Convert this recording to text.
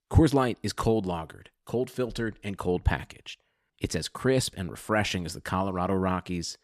Coors Light is cold lagered, cold filtered, and cold packaged. It's as crisp and refreshing as the Colorado Rockies.